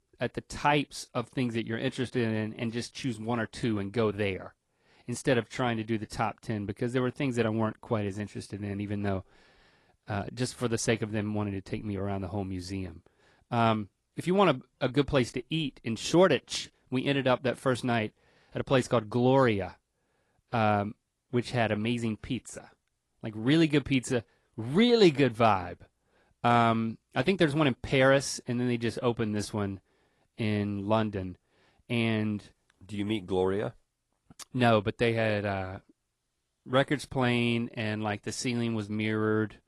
at the types of things that you're interested in and, and just choose one or two and go there instead of trying to do the top 10 because there were things that I weren't quite as interested in, even though uh, just for the sake of them wanting to take me around the whole museum. Um, if you want a, a good place to eat in Shoreditch, we ended up that first night at a place called Gloria um which had amazing pizza like really good pizza really good vibe um i think there's one in paris and then they just opened this one in london and do you meet gloria no but they had uh, records playing and like the ceiling was mirrored